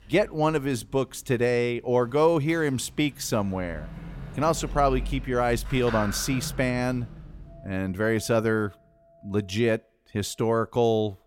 Get one of his books today or go hear him speak somewhere. You can also probably keep your eyes peeled on C SPAN and various other legit historical,